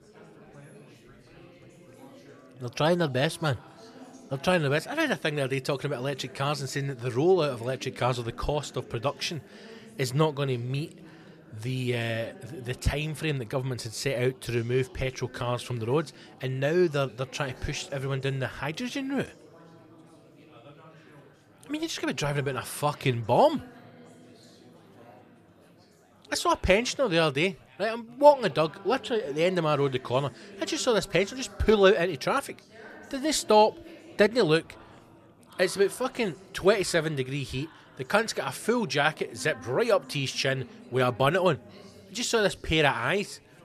they're trying their best man they're trying their best I read a thing the other day talking about electric cars and saying that the rollout of electric cars or the cost of production is not going to meet the, uh, the time frame that governments had set out to remove petrol cars from the roads and now they're, they're trying to push everyone down the hydrogen route I mean you're just going to be driving about in a fucking bomb I saw a pensioner the other day, right? I'm walking a dog, literally at the end of my road, the corner. I just saw this pensioner just pull out into traffic. did they stop? Didn't they look? It's about fucking 27 degree heat. The cunt's got a full jacket zipped right up to his chin with a bonnet on. I just saw this pair of eyes